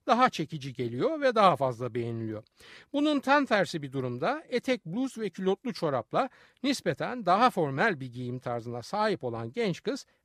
daha çekici geliyor ve daha fazla beğeniliyor. Bunun tam tersi bir durumda etek, bluz ve külotlu çorapla nispeten daha formal bir giyim tarzına sahip olan genç kız